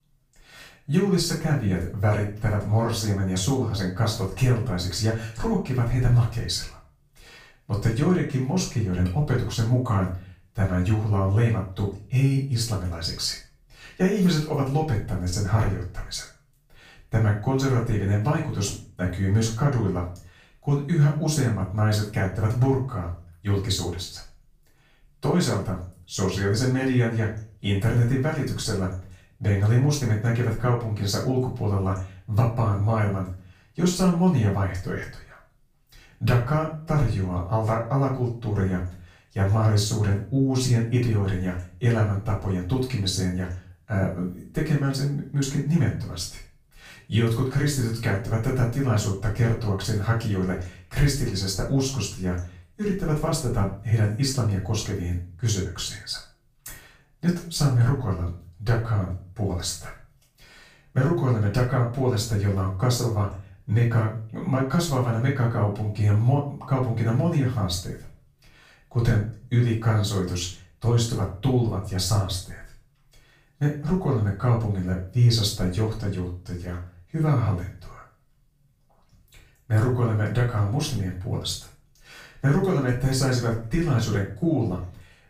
Juulissa kävijät värittävät morsiemen ja sulhasen kasvot keltaiseksi ja ruokkivat heitä makeisella. Mutta joidenkin moskeijoiden opetuksen mukaan tämä juhla on leimattu ei-islamilaiseksi. Ja ihmiset ovat lopettaneet sen harjoittamisen. Tämä konservatiivinen vaikutus näkyy myös kaduilla, kun yhä useammat naiset käyttävät burkaa julkisuudessa. Toisaalta sosiaalisen median ja internetin välityksellä Bengalin mustimit näkevät kaupunkinsa ulkopuolella vapaan maailman, jossa on monia vaihtoehtoja. Daka tarjoaa al- alakulttuuria ja mahdollisuuden uusien ideoiden ja elämäntapojen tutkimiseen ja Tekemään sen myöskin nimettömästi. Jotkut kristityt käyttävät tätä tilaisuutta kertoakseen hakijoille kristillisestä uskosta ja yrittävät vastata heidän islamia koskeviin kysymyksiinsä. Nyt saamme rukoilla Dakaan puolesta. Me rukoilemme Dakaan puolesta, jolla on kasvavana meka, megakaupunkina mo, monia haasteita, kuten ylikansoitus, toistuvat tulvat ja saasteet. Me rukoilemme kaupungille viisasta johtajuutta ja hyvää hallintoa. Me rukoilemme Dakaa muslimien puolesta. Me rukoilemme, että he saisivat tilaisuuden kuulla,